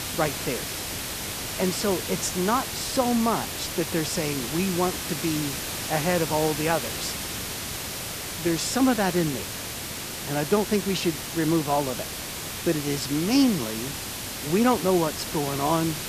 right there. And so it's not so much that they're saying, we want to be ahead of all the others. There's some of that in there. And I don't think we should remove all of it. But it is mainly. We don't know what's going on,